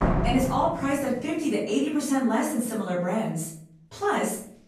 And it's all priced at 50 to 80% less than similar brands. Plus,